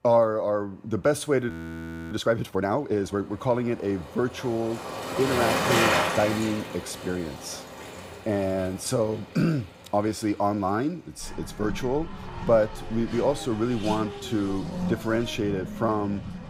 our, our the best way to describe it for now is we're, we're calling it a virtual interactive dining experience, and so obviously online it's it's virtual, but we, we also really want to differentiate it from